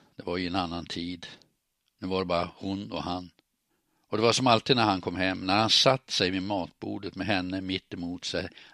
Det var ju en annan tid. Nu var det bara hon och han. Och det var som alltid när han kom hem, när han satt sig vid matbordet med henne mitt emot sig,